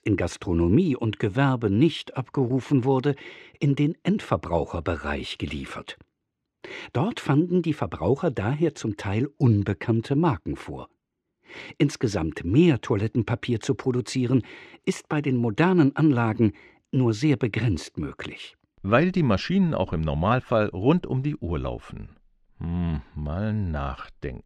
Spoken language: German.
in Gastronomie und Gewerbe nicht abgerufen wurde, in den Endverbraucherbereich geliefert. Dort fanden die Verbraucher daher zum Teil unbekannte Marken vor. Insgesamt mehr Toilettenpapier zu produzieren, ist bei den modernen Anlagen nur sehr begrenzt möglich. Weil die Maschinen auch im Normalfall rund um die Uhr laufen. Hm, mal